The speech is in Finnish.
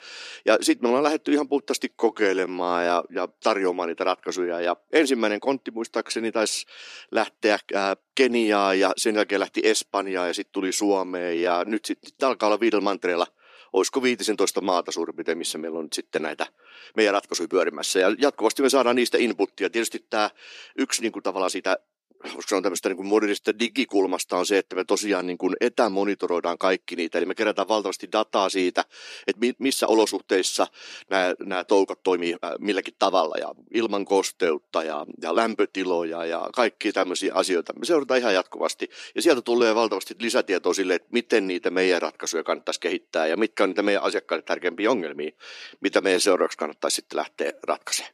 ja sitten me ollaan lähdetty ihan puhtaasti kokeilemaan ja, ja tarjoamaan niitä ratkaisuja ja ensimmäinen kontti muistaakseni taisi lähteä Keniaan ja sen jälkeen lähti Espanjaan ja sitten tuli Suomeen ja nyt sitten alkaa olla viidellä mantereella olisiko 15 maata suurin missä meillä on nyt sitten näitä meidän ratkaisuja pyörimässä ja jatkuvasti me saadaan niistä inputtia. Tietysti tämä yksi niin tavallaan siitä koska on tämmöistä niin modernista digikulmasta, on se, että me tosiaan niin kuin etämonitoroidaan kaikki niitä. Eli me kerätään valtavasti dataa siitä, että missä olosuhteissa nämä, toukot toimii milläkin tavalla. Ja ilman kosteutta ja, lämpötiloja ja kaikki tämmöisiä asioita. Me seurataan ihan jatkuvasti. Ja sieltä tulee valtavasti lisätietoa sille, että miten niitä meidän ratkaisuja kannattaisi kehittää. Ja mitkä on niitä meidän asiakkaiden tärkeimpiä ongelmia, mitä meidän seuraavaksi kannattaisi sitten lähteä